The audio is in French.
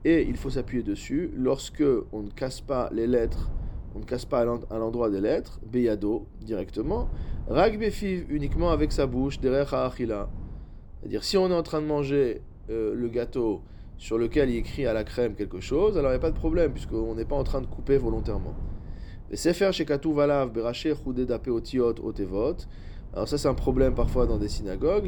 il faut s'appuyer dessus. Lorsque on ne casse pas les lettres, on ne casse pas à l'endroit des lettres, beyado directement, ragbefiv » uniquement avec sa bouche, derer achila. C'est-à-dire si on est en train de manger euh, le gâteau sur lequel il écrit à la crème quelque chose, alors il n'y a pas de problème puisqu'on n'est pas en train de couper volontairement. Alors ça c'est un problème parfois dans des